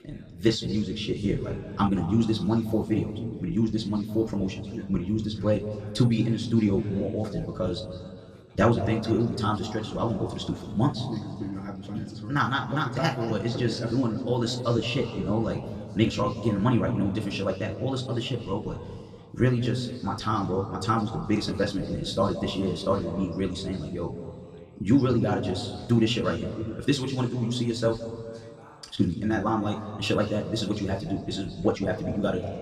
and this music shit here." Like, I'm gonna use this money for videos. Mm-hmm. I'm gonna use this money for promotions. Yeah. I'm gonna use this bread to be in the studio more often because that was a thing too. It would be times and stretches where I wouldn't go to the studio for months. Yeah, because maybe we don't have the finances for nah, it. Nah, not or not the time that. For but it, it's for, just yeah, doing all well. this other shit, you yeah. know, like. Making sure getting the money right, you know, different shit like that, mm-hmm. all this other shit, bro. But really, just my time, bro. My time was the biggest investment, and it started this year. It started with me really saying, like, yo, you really gotta just do this shit right here. Mm-hmm. If this is what you wanna do, you see yourself, excuse me, in that limelight and shit like that. Mm-hmm. This is what you have to do. This is what you have to be. You gotta